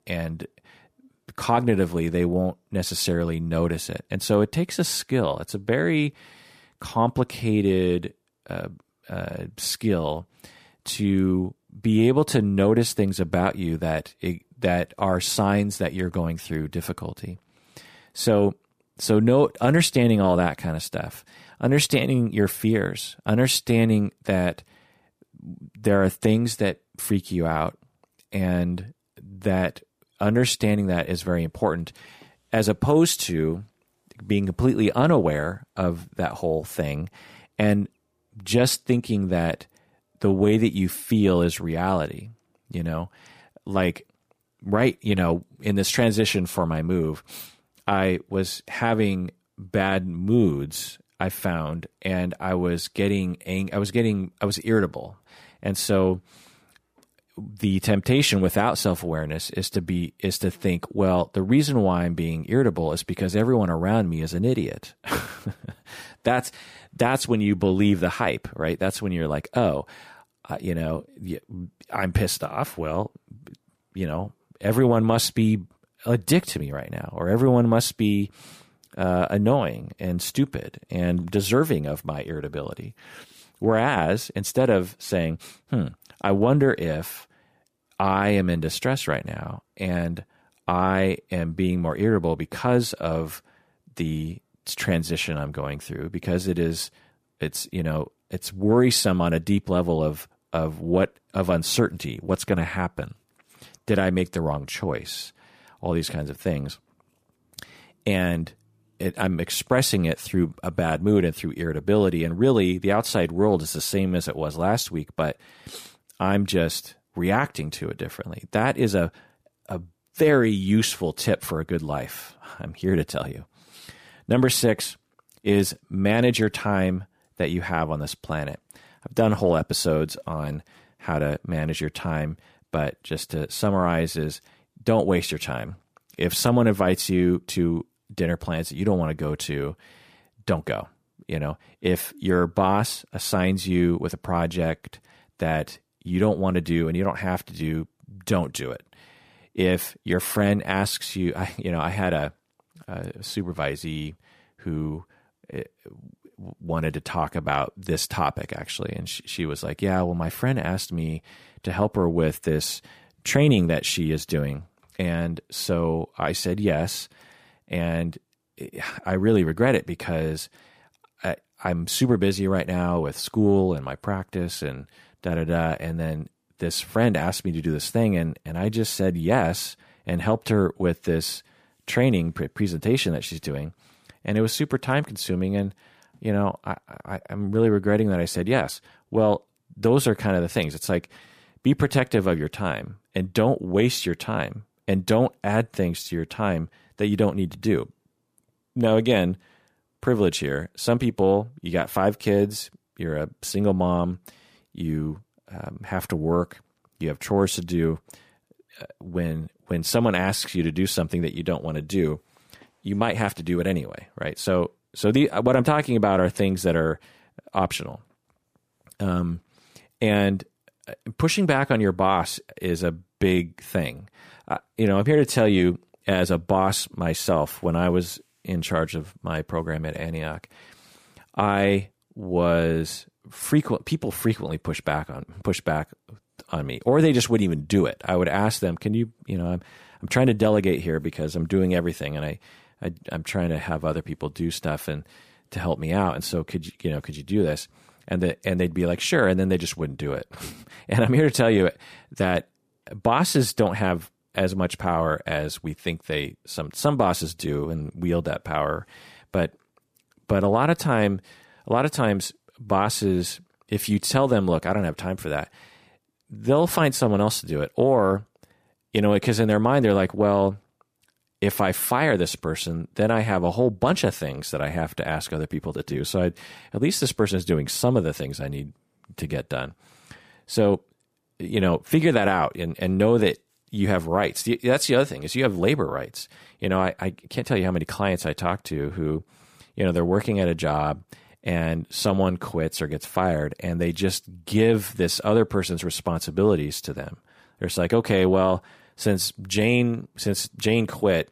and cognitively they won't necessarily notice it. And so it takes a skill. It's a very complicated. Uh, uh, skill to be able to notice things about you that it, that are signs that you're going through difficulty. So, so note, understanding all that kind of stuff. Understanding your fears. Understanding that there are things that freak you out, and that understanding that is very important, as opposed to being completely unaware of that whole thing, and. Just thinking that the way that you feel is reality, you know, like right, you know, in this transition for my move, I was having bad moods, I found, and I was getting, ang- I was getting, I was irritable. And so the temptation without self awareness is to be, is to think, well, the reason why I'm being irritable is because everyone around me is an idiot. That's, that's when you believe the hype, right? That's when you're like, oh, you know, I'm pissed off. Well, you know, everyone must be a dick to me right now, or everyone must be uh, annoying and stupid and deserving of my irritability. Whereas instead of saying, hmm, I wonder if I am in distress right now and I am being more irritable because of the transition i'm going through because it is it's you know it's worrisome on a deep level of of what of uncertainty what's going to happen did i make the wrong choice all these kinds of things and it, i'm expressing it through a bad mood and through irritability and really the outside world is the same as it was last week but i'm just reacting to it differently that is a, a very useful tip for a good life i'm here to tell you Number six is manage your time that you have on this planet. I've done whole episodes on how to manage your time, but just to summarize, is don't waste your time. If someone invites you to dinner plans that you don't want to go to, don't go. You know, if your boss assigns you with a project that you don't want to do and you don't have to do, don't do it. If your friend asks you, you know, I had a a supervisee who wanted to talk about this topic, actually. And she, she was like, Yeah, well, my friend asked me to help her with this training that she is doing. And so I said yes. And I really regret it because I, I'm super busy right now with school and my practice and da da da. And then this friend asked me to do this thing. and And I just said yes and helped her with this training pre- presentation that she's doing and it was super time consuming and you know I, I i'm really regretting that i said yes well those are kind of the things it's like be protective of your time and don't waste your time and don't add things to your time that you don't need to do now again privilege here some people you got five kids you're a single mom you um, have to work you have chores to do when When someone asks you to do something that you don 't want to do, you might have to do it anyway right so so the what i 'm talking about are things that are optional um, and pushing back on your boss is a big thing uh, you know i 'm here to tell you as a boss myself when I was in charge of my program at Antioch, I was frequent people frequently push back on push back on me or they just wouldn't even do it i would ask them can you you know i'm i'm trying to delegate here because i'm doing everything and I, I i'm trying to have other people do stuff and to help me out and so could you you know could you do this and the, and they'd be like sure and then they just wouldn't do it and i'm here to tell you that bosses don't have as much power as we think they some some bosses do and wield that power but but a lot of time a lot of times bosses if you tell them look i don't have time for that They'll find someone else to do it, or you know because in their mind they're like, "Well, if I fire this person, then I have a whole bunch of things that I have to ask other people to do. so I'd, at least this person is doing some of the things I need to get done. So you know, figure that out and, and know that you have rights that's the other thing is you have labor rights. you know I, I can't tell you how many clients I talk to who you know they're working at a job. And someone quits or gets fired, and they just give this other person's responsibilities to them. They're just like, okay, well, since Jane since Jane quit